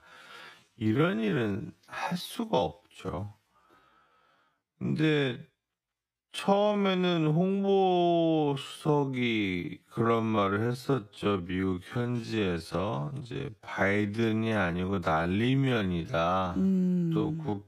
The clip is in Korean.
이런 일은 할 수가 없죠. 근데 처음에는 홍보수석이 그런 말을 했었죠. 미국 현지에서. 이제 바이든이 아니고 난리면이다. 음. 또